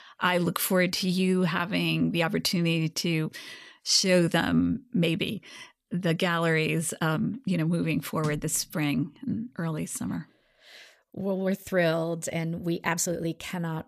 I look forward to you having the opportunity to show them maybe the galleries um, you know, moving forward this spring and early summer. Well, we're thrilled, and we absolutely cannot